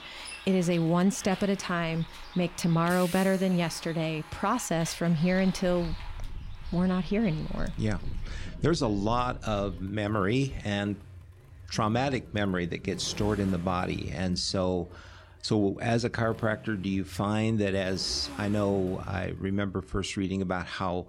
it is a one step at a time, make tomorrow better than yesterday, process from here until we're not here anymore. Yeah. There's a lot of memory and traumatic memory that gets stored in the body and so so, as a chiropractor, do you find that as I know, I remember first reading about how